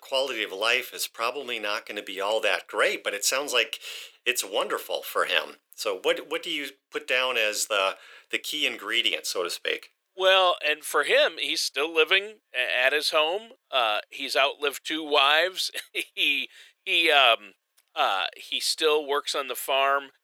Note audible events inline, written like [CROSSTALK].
quality of life is probably not going to be all that great. But it sounds like it's wonderful for him. So, what what do you put down as the the key ingredient, so to speak. Well, and for him, he's still living at his home. Uh, he's outlived two wives. [LAUGHS] he he um, uh, he still works on the farm